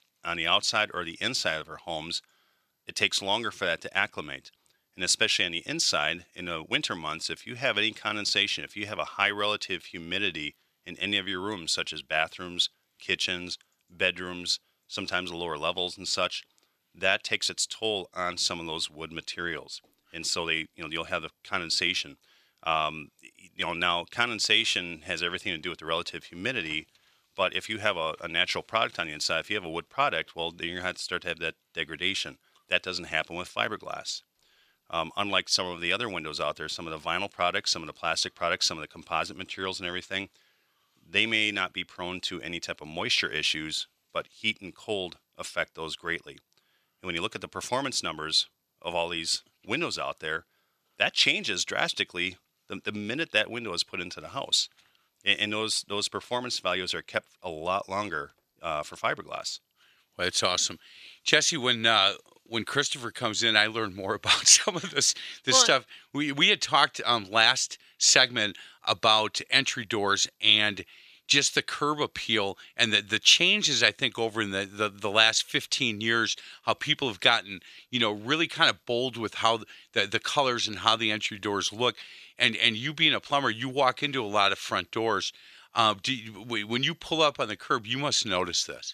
on the outside or the inside of our homes, it takes longer for that to acclimate and especially on the inside in the winter months if you have any condensation if you have a high relative humidity in any of your rooms such as bathrooms kitchens bedrooms sometimes the lower levels and such that takes its toll on some of those wood materials and so they you know you'll have the condensation um, you know now condensation has everything to do with the relative humidity but if you have a, a natural product on the inside if you have a wood product well then you're going to, have to start to have that degradation that doesn't happen with fiberglass um, unlike some of the other windows out there, some of the vinyl products, some of the plastic products, some of the composite materials and everything, they may not be prone to any type of moisture issues, but heat and cold affect those greatly. And when you look at the performance numbers of all these windows out there, that changes drastically the, the minute that window is put into the house. And, and those those performance values are kept a lot longer uh, for fiberglass. Well, that's awesome. Jesse, when. Uh... When Christopher comes in, I learn more about some of this, this sure. stuff. We we had talked um, last segment about entry doors and just the curb appeal and the, the changes I think over in the, the the last fifteen years how people have gotten you know really kind of bold with how the the colors and how the entry doors look and and you being a plumber you walk into a lot of front doors. Uh, do you, wait, when you pull up on the curb, you must notice this.